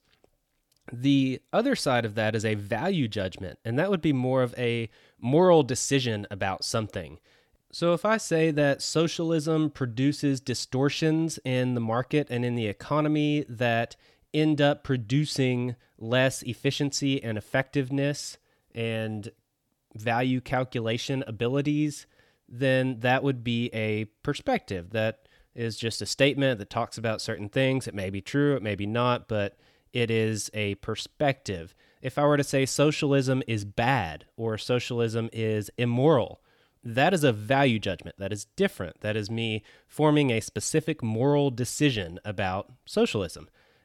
The other side of that is a value judgment, and that would be more of a moral decision about something. So, if I say that socialism produces distortions in the market and in the economy that end up producing less efficiency and effectiveness and value calculation abilities, then that would be a perspective that is just a statement that talks about certain things. It may be true, it may be not, but it is a perspective. If I were to say socialism is bad or socialism is immoral, that is a value judgment that is different. That is me forming a specific moral decision about socialism.